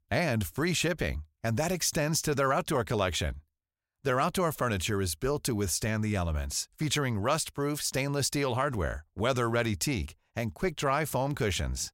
and free shipping, and that extends to their outdoor collection. Their outdoor furniture is built to withstand the elements, featuring rust-proof stainless steel hardware, weather-ready teak, and quick-dry foam cushions.